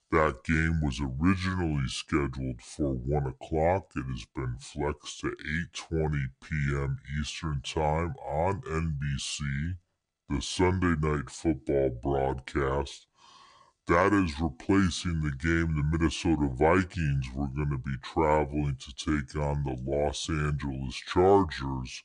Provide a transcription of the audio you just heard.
That game was originally scheduled for one o'clock. It has been flexed to 8:20 p.m. Eastern Time on NBC, the Sunday Night Football broadcast. That is replacing the game the Minnesota Vikings were going to be traveling to take on the Los Angeles Chargers.